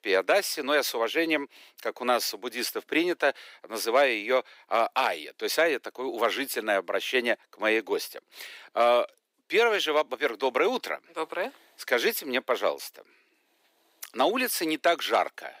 Пиадаси, но я с уважением, как у нас у буддистов принято, называю ее Айя. То есть Айя – такое уважительное обращение к моей гости. Первое же, во-первых, доброе утро. Доброе. Скажите мне, пожалуйста, на улице не так жарко,